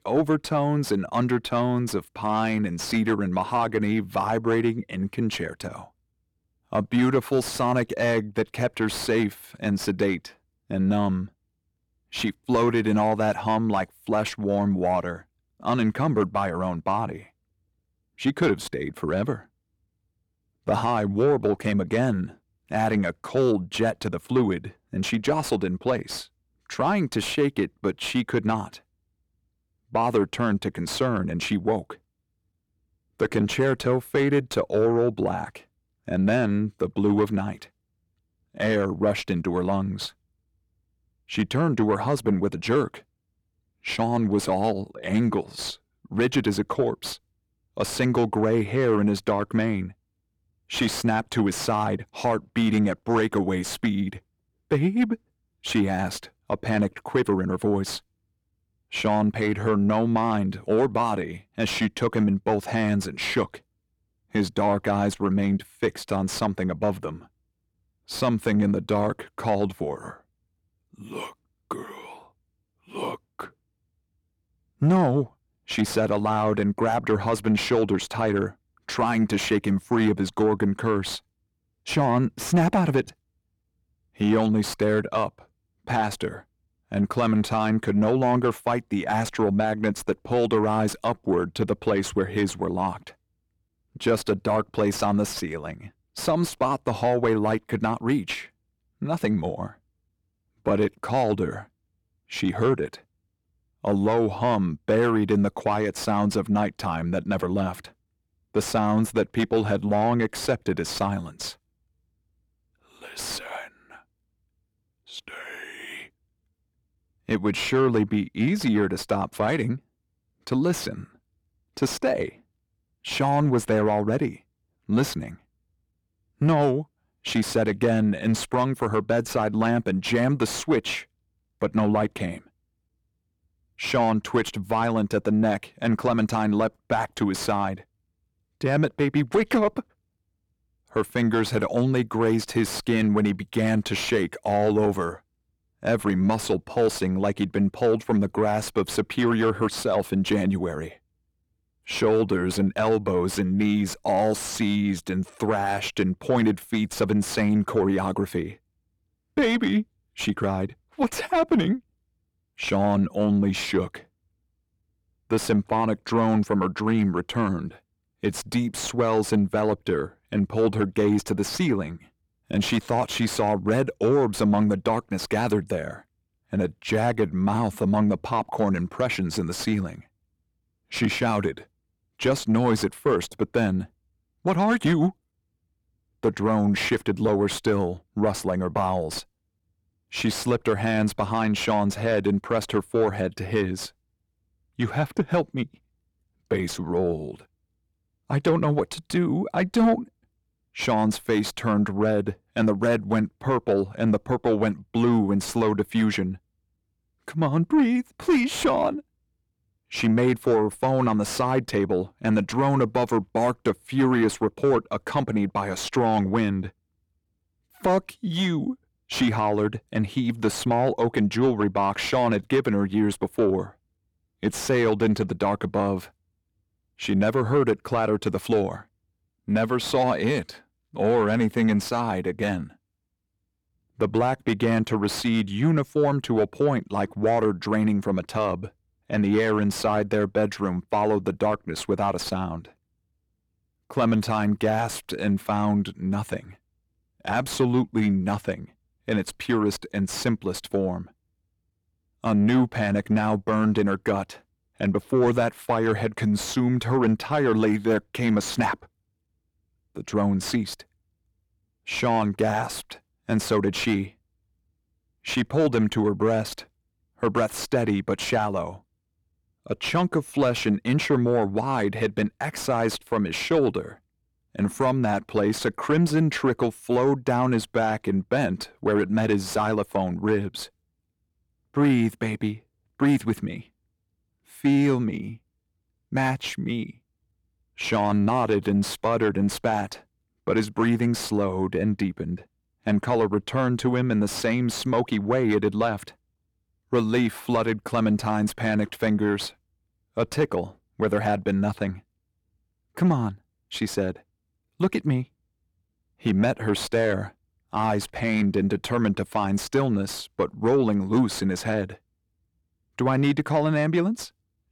overtones and undertones of pine and cedar and mahogany vibrating in concerto. A beautiful sonic egg that kept her safe and sedate. And numb. She floated in all that hum like flesh warm water, unencumbered by her own body. She could have stayed forever. The high warble came again, adding a cold jet to the fluid, and she jostled in place, trying to shake it, but she could not. Bother turned to concern, and she woke. The concerto faded to aural black, and then the blue of night. Air rushed into her lungs. She turned to her husband with a jerk. Sean was all angles, rigid as a corpse, a single gray hair in his dark mane. She snapped to his side, heart beating at breakaway speed. Babe? she asked, a panicked quiver in her voice. Sean paid her no mind or body as she took him in both hands and shook. His dark eyes remained fixed on something above them. Something in the dark called for her. Look, girl. Look. No, she said aloud and grabbed her husband's shoulders tighter, trying to shake him free of his Gorgon curse. Sean, snap out of it. He only stared up, past her, and Clementine could no longer fight the astral magnets that pulled her eyes upward to the place where his were locked. Just a dark place on the ceiling, some spot the hallway light could not reach. Nothing more. But it called her. She heard it. A low hum buried in the quiet sounds of nighttime that never left. The sounds that people had long accepted as silence. Listen. Stay. It would surely be easier to stop fighting. To listen. To stay. Sean was there already, listening. No she said again and sprung for her bedside lamp and jammed the switch but no light came sean twitched violent at the neck and clementine leapt back to his side damn it baby wake up her fingers had only grazed his skin when he began to shake all over every muscle pulsing like he'd been pulled from the grasp of superior herself in january. Shoulders and elbows and knees all seized and thrashed in pointed feats of insane choreography. Baby, she cried, what's happening? Sean only shook. The symphonic drone from her dream returned. Its deep swells enveloped her and pulled her gaze to the ceiling, and she thought she saw red orbs among the darkness gathered there, and a jagged mouth among the popcorn impressions in the ceiling. She shouted. Just noise at first, but then. What are you? The drone shifted lower still, rustling her bowels. She slipped her hands behind Sean's head and pressed her forehead to his. You have to help me. Base rolled. I don't know what to do. I don't. Sean's face turned red, and the red went purple, and the purple went blue in slow diffusion. Come on, breathe, please, Sean. She made for her phone on the side table, and the drone above her barked a furious report accompanied by a strong wind. Fuck you, she hollered and heaved the small oaken jewelry box Sean had given her years before. It sailed into the dark above. She never heard it clatter to the floor, never saw it or anything inside again. The black began to recede uniform to a point like water draining from a tub. And the air inside their bedroom followed the darkness without a sound. Clementine gasped and found nothing, absolutely nothing, in its purest and simplest form. A new panic now burned in her gut, and before that fire had consumed her entirely, there came a snap. The drone ceased. Sean gasped, and so did she. She pulled him to her breast, her breath steady but shallow. A chunk of flesh an inch or more wide had been excised from his shoulder, and from that place a crimson trickle flowed down his back and bent where it met his xylophone ribs. Breathe, baby. Breathe with me. Feel me. Match me. Sean nodded and sputtered and spat, but his breathing slowed and deepened, and color returned to him in the same smoky way it had left relief flooded clementine's panicked fingers a tickle where there had been nothing come on she said look at me he met her stare eyes pained and determined to find stillness but rolling loose in his head. do i need to call an ambulance